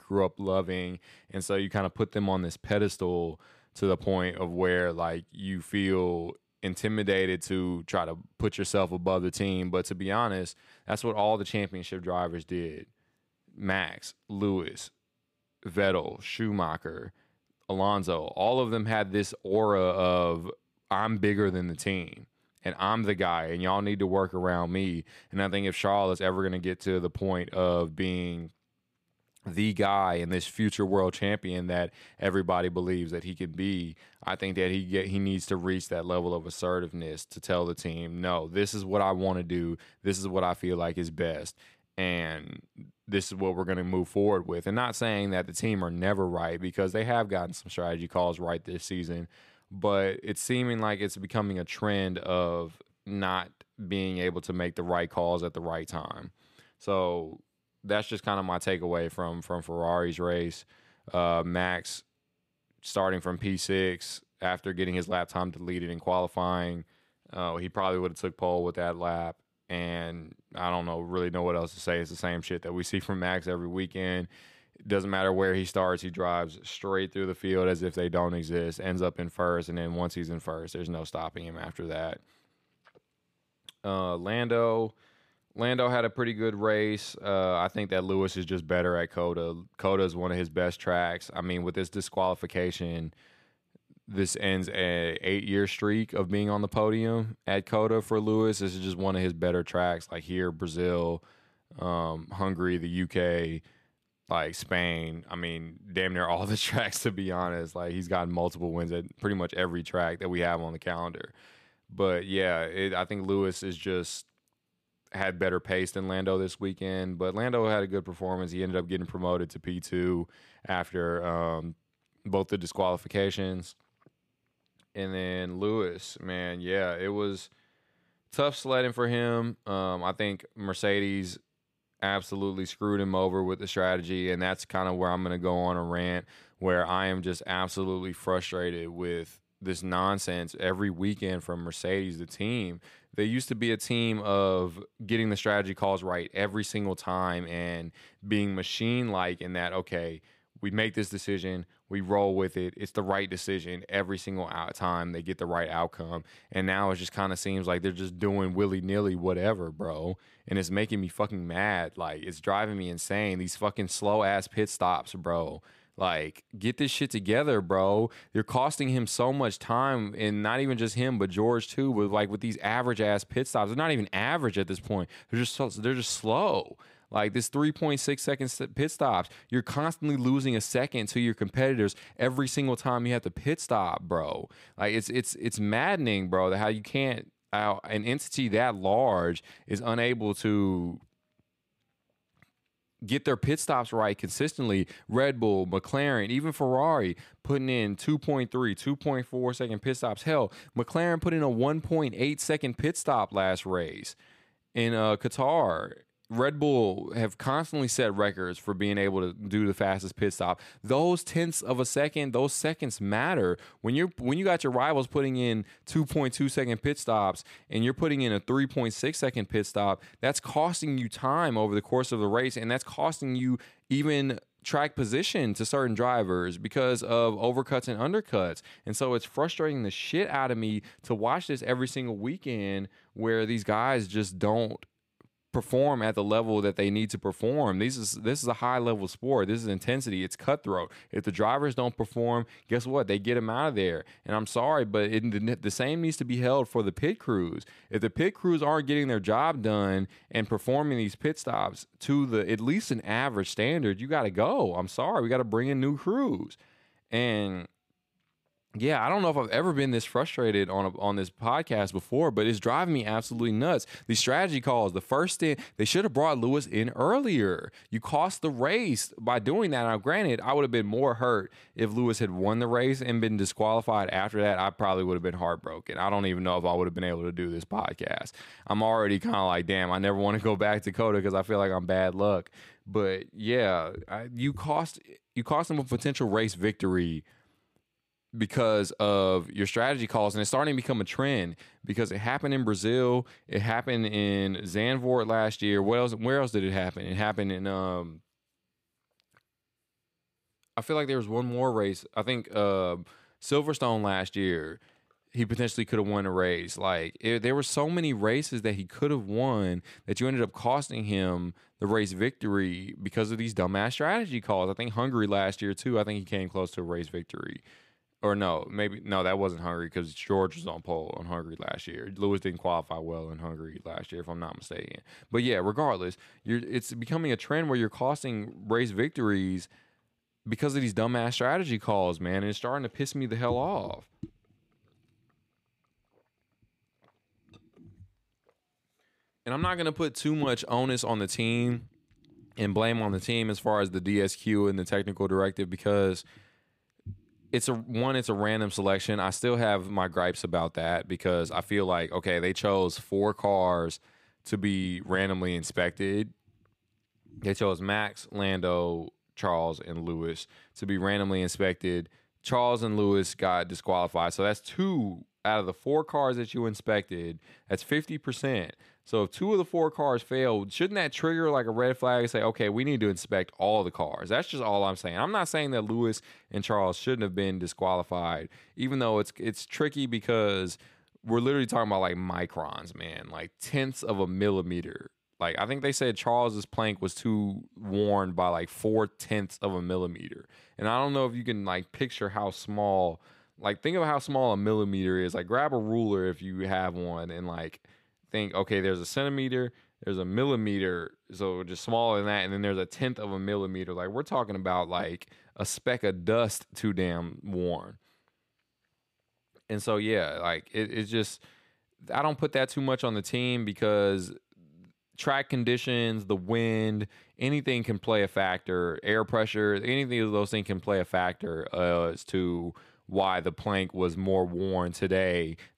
up loving. And so you kind of put them on this pedestal to the point of where like you feel Intimidated to try to put yourself above the team. But to be honest, that's what all the championship drivers did. Max, Lewis, Vettel, Schumacher, Alonzo, all of them had this aura of I'm bigger than the team and I'm the guy and y'all need to work around me. And I think if Charles is ever going to get to the point of being the guy and this future world champion that everybody believes that he could be. I think that he get, he needs to reach that level of assertiveness to tell the team, no, this is what I want to do. This is what I feel like is best, and this is what we're going to move forward with. And not saying that the team are never right because they have gotten some strategy calls right this season, but it's seeming like it's becoming a trend of not being able to make the right calls at the right time. So. That's just kind of my takeaway from from Ferrari's race. Uh, Max starting from P six after getting his lap time deleted and qualifying, uh, he probably would have took pole with that lap. And I don't know, really know what else to say. It's the same shit that we see from Max every weekend. It Doesn't matter where he starts, he drives straight through the field as if they don't exist. Ends up in first, and then once he's in first, there's no stopping him after that. Uh, Lando. Lando had a pretty good race. Uh, I think that Lewis is just better at Coda. Coda is one of his best tracks. I mean, with this disqualification, this ends a eight year streak of being on the podium at Coda for Lewis. This is just one of his better tracks, like here, Brazil, um, Hungary, the UK, like Spain. I mean, damn near all the tracks, to be honest. Like, he's gotten multiple wins at pretty much every track that we have on the calendar. But yeah, it, I think Lewis is just. Had better pace than Lando this weekend, but Lando had a good performance. He ended up getting promoted to P2 after um, both the disqualifications. And then Lewis, man, yeah, it was tough sledding for him. Um, I think Mercedes absolutely screwed him over with the strategy. And that's kind of where I'm going to go on a rant where I am just absolutely frustrated with. This nonsense every weekend from Mercedes, the team. They used to be a team of getting the strategy calls right every single time and being machine like in that, okay, we make this decision, we roll with it, it's the right decision every single out- time they get the right outcome. And now it just kind of seems like they're just doing willy nilly whatever, bro. And it's making me fucking mad. Like it's driving me insane. These fucking slow ass pit stops, bro. Like get this shit together, bro. You're costing him so much time, and not even just him, but George too. With like with these average ass pit stops, they're not even average at this point. They're just so, they're just slow. Like this 3.6-second seconds pit stops. You're constantly losing a second to your competitors every single time you have to pit stop, bro. Like it's it's it's maddening, bro. That how you can't how an entity that large is unable to. Get their pit stops right consistently. Red Bull, McLaren, even Ferrari putting in 2.3, 2.4 second pit stops. Hell, McLaren put in a 1.8 second pit stop last race in uh, Qatar. Red Bull have constantly set records for being able to do the fastest pit stop. Those tenths of a second, those seconds matter. When you're, when you got your rivals putting in 2.2 second pit stops and you're putting in a 3.6 second pit stop, that's costing you time over the course of the race. And that's costing you even track position to certain drivers because of overcuts and undercuts. And so it's frustrating the shit out of me to watch this every single weekend where these guys just don't perform at the level that they need to perform. This is this is a high level sport. This is intensity. It's cutthroat. If the drivers don't perform, guess what? They get them out of there. And I'm sorry, but it, the same needs to be held for the pit crews. If the pit crews aren't getting their job done and performing these pit stops to the at least an average standard, you got to go. I'm sorry. We got to bring in new crews. And yeah, I don't know if I've ever been this frustrated on a, on this podcast before, but it's driving me absolutely nuts. These strategy calls—the first thing they should have brought Lewis in earlier. You cost the race by doing that. Now, granted, I would have been more hurt if Lewis had won the race and been disqualified after that. I probably would have been heartbroken. I don't even know if I would have been able to do this podcast. I'm already kind of like, damn, I never want to go back to Coda because I feel like I'm bad luck. But yeah, I, you cost you cost them a potential race victory. Because of your strategy calls, and it's starting to become a trend. Because it happened in Brazil, it happened in Zandvoort last year. What else? Where else did it happen? It happened in. Um, I feel like there was one more race. I think uh, Silverstone last year, he potentially could have won a race. Like it, there were so many races that he could have won that you ended up costing him the race victory because of these dumbass strategy calls. I think Hungary last year too. I think he came close to a race victory or no maybe no that wasn't hungry because george was on pole on hungary last year lewis didn't qualify well in hungary last year if i'm not mistaken but yeah regardless you're, it's becoming a trend where you're costing race victories because of these dumbass strategy calls man and it's starting to piss me the hell off and i'm not going to put too much onus on the team and blame on the team as far as the dsq and the technical directive because It's a one, it's a random selection. I still have my gripes about that because I feel like okay, they chose four cars to be randomly inspected. They chose Max, Lando, Charles, and Lewis to be randomly inspected. Charles and Lewis got disqualified. So that's two. Out of the four cars that you inspected, that's fifty percent. So if two of the four cars failed, shouldn't that trigger like a red flag and say, okay, we need to inspect all the cars? That's just all I'm saying. I'm not saying that Lewis and Charles shouldn't have been disqualified, even though it's it's tricky because we're literally talking about like microns, man, like tenths of a millimeter. Like I think they said Charles's plank was too worn by like four-tenths of a millimeter. And I don't know if you can like picture how small. Like, think of how small a millimeter is. Like, grab a ruler if you have one and, like, think, okay, there's a centimeter, there's a millimeter. So, just smaller than that. And then there's a tenth of a millimeter. Like, we're talking about, like, a speck of dust too damn worn. And so, yeah, like, it, it's just, I don't put that too much on the team because track conditions, the wind, anything can play a factor. Air pressure, anything of those things can play a factor uh, as to, why the plank was more worn today